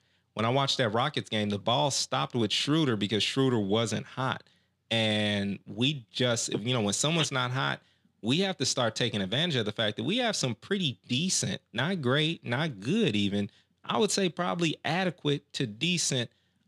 When I watched that Rockets game, the ball stopped with Schroeder because Schroeder wasn't hot, and we just, you know, when someone's not hot. We have to start taking advantage of the fact that we have some pretty decent, not great, not good, even I would say probably adequate to decent